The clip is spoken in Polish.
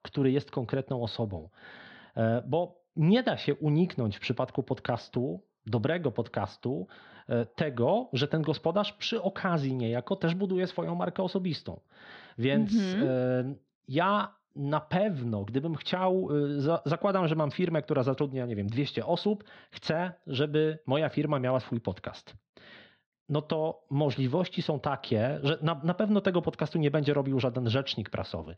który jest konkretną osobą, bo nie da się uniknąć w przypadku podcastu, Dobrego podcastu, tego, że ten gospodarz przy okazji, niejako, też buduje swoją markę osobistą. Więc mm-hmm. ja na pewno, gdybym chciał, zakładam, że mam firmę, która zatrudnia, nie wiem, 200 osób, chcę, żeby moja firma miała swój podcast. No to możliwości są takie, że na, na pewno tego podcastu nie będzie robił żaden rzecznik prasowy.